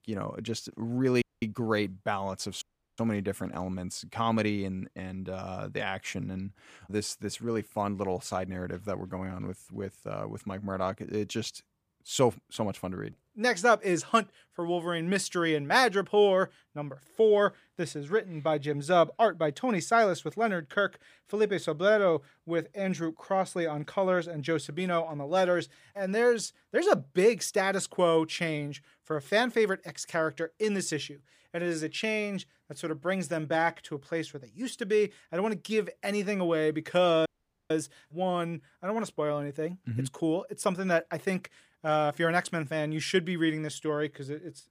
you know, just really great balance of so many different elements: comedy and and uh, the action, and this this really fun little side narrative that we're going on with with uh, with Mike Murdoch. It just so so much fun to read. Next up is Hunt for Wolverine: Mystery and Madripoor, number four. This is written by Jim Zub, art by Tony Silas with Leonard Kirk, Felipe Sobleto with Andrew Crossley on colors, and Joe Sabino on the letters. And there's there's a big status quo change for a fan favorite ex character in this issue, and it is a change that sort of brings them back to a place where they used to be. I don't want to give anything away because one, I don't want to spoil anything. Mm-hmm. It's cool. It's something that I think. Uh, if you're an X Men fan, you should be reading this story because it, it's